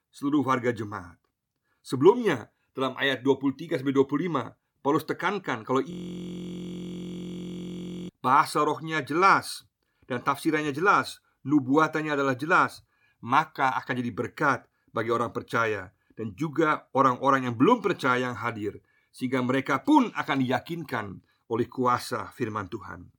seluruh warga jemaat Sebelumnya dalam ayat 23-25 Paulus tekankan kalau ibadah Bahasa rohnya jelas Dan tafsirannya jelas Nubuatannya adalah jelas Maka akan jadi berkat bagi orang percaya Dan juga orang-orang yang belum percaya yang hadir Sehingga mereka pun akan diyakinkan oleh kuasa firman Tuhan